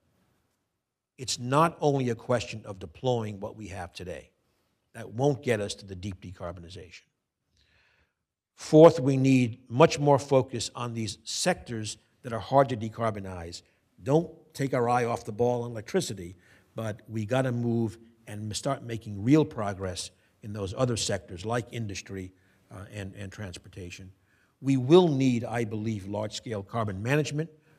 it's not only a question of deploying what we have today that won't get us to the deep decarbonization Fourth, we need much more focus on these sectors that are hard to decarbonize. Don't take our eye off the ball on electricity, but we gotta move and start making real progress in those other sectors like industry uh, and, and transportation. We will need, I believe, large-scale carbon management